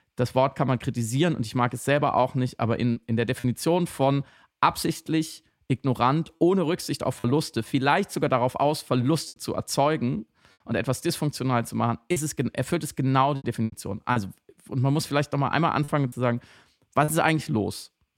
das Wort kann man kritisieren und ich mag es selber auch nicht, aber in, in der Definition von absichtlich ignorant, ohne Rücksicht auf Verluste, vielleicht sogar darauf aus, Verluste zu erzeugen und etwas dysfunktional zu machen, ist es, erfüllt es genau die Definition. Also, und man muss vielleicht nochmal einmal anfangen zu sagen: Was ist eigentlich los?